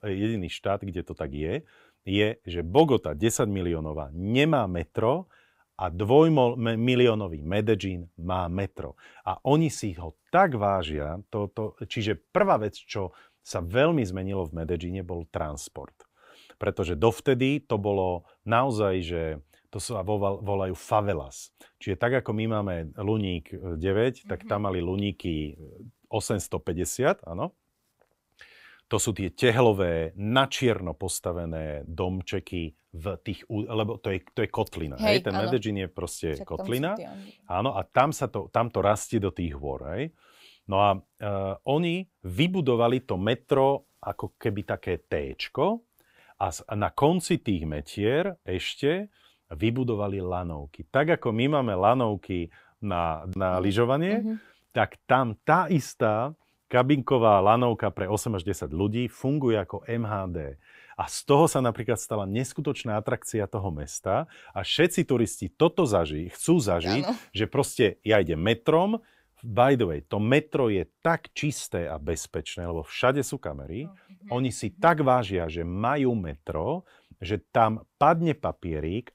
jediný štát, kde to tak je, je, že Bogota 10 miliónová nemá metro. A dvojmiliónový me, Medellín má metro. A oni si ho tak vážia, to, to, čiže prvá vec, čo sa veľmi zmenilo v Medellíne, bol transport. Pretože dovtedy to bolo naozaj, že to sa volajú favelas. Čiže tak, ako my máme Luník 9, tak tam mali Luníky 850, áno? To sú tie tehlové, načierno postavené domčeky. V tých, lebo to je, to je kotlina. Hej, hej, ten Medellín je proste Však kotlina. Tie... Áno, a tam, sa to, tam to rastie do tých hôr. Hej. No a e, oni vybudovali to metro ako keby také T. A, a na konci tých metier ešte vybudovali lanovky. Tak ako my máme lanovky na, na mhm. lyžovanie, mhm. tak tam tá istá... Kabinková lanovka pre 8 až 10 ľudí funguje ako MHD a z toho sa napríklad stala neskutočná atrakcia toho mesta a všetci turisti toto zažijú, chcú zažiť, ja, ano. že proste ja idem metrom. By the way, to metro je tak čisté a bezpečné, lebo všade sú kamery, oh, uh-huh. oni si uh-huh. tak vážia, že majú metro že tam padne papierík